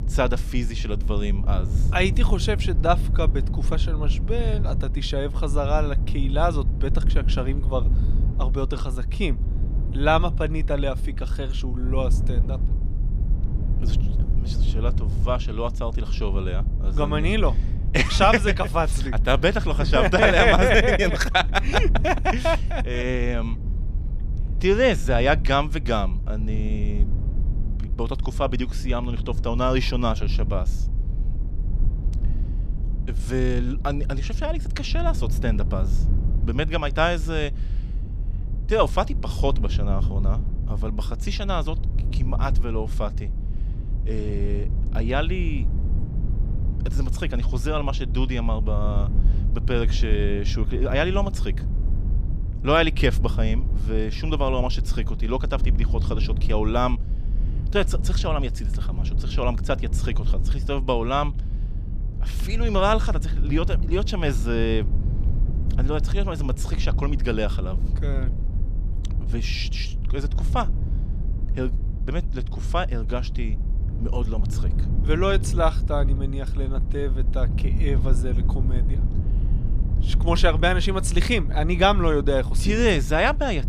הפיזי של הדברים אז. הייתי חושב שדווקא בתקופה של משבר אתה תישאב חזרה לקהילה הזאת, בטח כשהקשרים כבר הרבה יותר חזקים. למה פנית לאפיק אחר שהוא לא הסטנדאפ? אז... יש איזו שאלה טובה שלא עצרתי לחשוב עליה. גם אני, אני לא. עכשיו זה קפץ לי. אתה בטח לא חשבת עליה, מה זה עניין לך. um, תראה, זה היה גם וגם. אני... באותה תקופה בדיוק סיימנו לכתוב את העונה הראשונה של שב"ס. ואני חושב שהיה לי קצת קשה לעשות סטנדאפ אז. באמת גם הייתה איזה... תראה, הופעתי פחות בשנה האחרונה, אבל בחצי שנה הזאת כמעט ולא הופעתי. היה לי... זה מצחיק, אני חוזר על מה שדודי אמר בפרק שהוא... היה לי לא מצחיק. לא היה לי כיף בחיים, ושום דבר לא ממש הצחיק אותי. לא כתבתי בדיחות חדשות, כי העולם... אתה יודע, צריך שהעולם יצית לך משהו, צריך שהעולם קצת יצחיק אותך. צריך להסתובב בעולם, אפילו אם רע לך, אתה צריך להיות... להיות שם איזה... אני לא יודע, צריך להיות שם איזה מצחיק שהכל מתגלח עליו. כן. ואיזו וש... ש... ש... תקופה. הר... באמת, לתקופה הרגשתי... מאוד לא מצחיק. ולא הצלחת, אני מניח, לנתב את הכאב הזה לקומדיה. כמו שהרבה אנשים מצליחים. אני גם לא יודע איך תראה, עושים את זה. תראה, זה היה